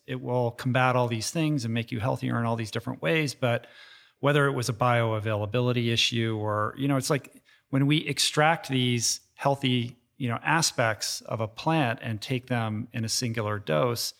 it will combat all these things and make you healthier in all these different ways. But whether it was a bioavailability issue or, you know, it's like when we extract these healthy you know, aspects of a plant and take them in a singular dose.